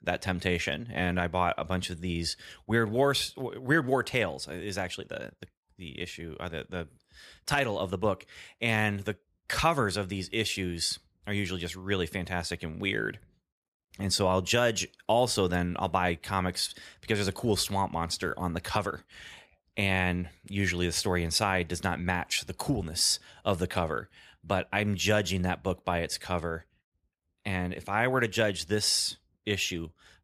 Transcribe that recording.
that temptation. And I bought a bunch of these weird war, weird war tales is actually the the, the issue, the the title of the book, and the covers of these issues. Are usually just really fantastic and weird. And so I'll judge also then I'll buy comics because there's a cool swamp monster on the cover. And usually the story inside does not match the coolness of the cover, but I'm judging that book by its cover. And if I were to judge this issue